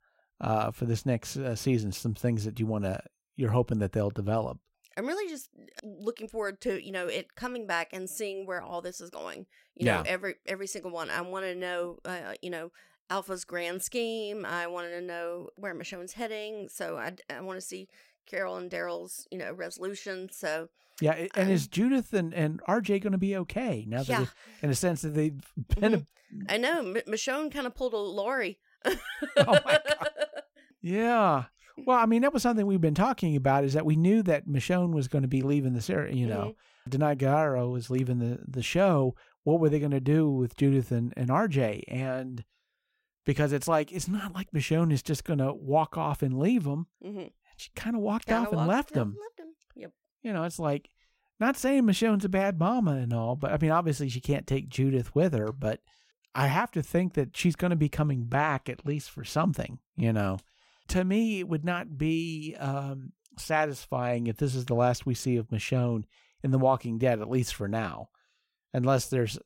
uh for this next uh, season? Some things that you want you're hoping that they'll develop. I'm really just looking forward to you know it coming back and seeing where all this is going. You yeah. know every every single one. I want to know uh, you know Alpha's grand scheme. I want to know where Michonne's heading. So I, I want to see Carol and Daryl's you know resolution. So yeah, and um, is Judith and, and RJ going to be okay now? that yeah. in a sense that they've been. Mm-hmm. A... I know Michonne kind of pulled a Lori. oh my god! Yeah. Well, I mean, that was something we've been talking about is that we knew that Michonne was going to be leaving the series. You know, mm-hmm. Denai Garrow was leaving the, the show. What were they going to do with Judith and, and RJ? And because it's like, it's not like Michonne is just going to walk off and leave them. Mm-hmm. She kind of walked kinda off walks, and left them. Yeah, yep. You know, it's like, not saying Michonne's a bad mama and all, but I mean, obviously she can't take Judith with her, but I have to think that she's going to be coming back at least for something, you know? To me, it would not be um, satisfying if this is the last we see of Michonne in The Walking Dead, at least for now. Unless there's